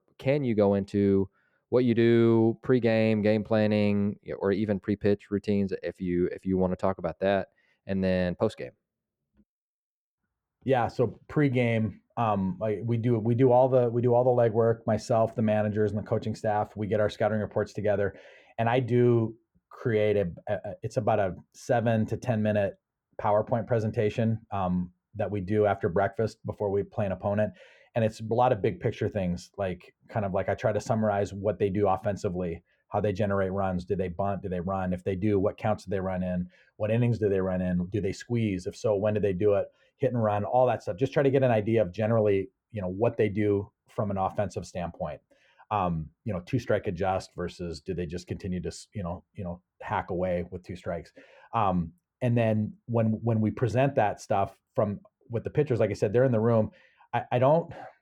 can you go into what you do pre game, game planning, or even pre pitch routines if you if you want to talk about that, and then post game. Yeah. So pre game. Um, like we do, we do all the, we do all the legwork myself, the managers and the coaching staff, we get our scouting reports together and I do create a, a it's about a seven to 10 minute PowerPoint presentation. Um, that we do after breakfast before we play an opponent and it's a lot of big picture things like kind of like i try to summarize what they do offensively how they generate runs do they bunt do they run if they do what counts do they run in what innings do they run in do they squeeze if so when do they do it hit and run all that stuff just try to get an idea of generally you know what they do from an offensive standpoint um you know two strike adjust versus do they just continue to you know you know hack away with two strikes um and then when when we present that stuff from with the pitchers, like I said, they're in the room. I, I don't.